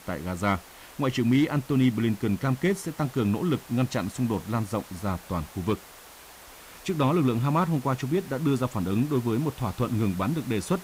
tại Gaza, Ngoại trưởng Mỹ Antony Blinken cam kết sẽ tăng cường nỗ lực ngăn chặn xung đột lan rộng ra toàn khu vực. Trước đó, lực lượng Hamas hôm qua cho biết đã đưa ra phản ứng đối với một thỏa thuận ngừng bắn được đề xuất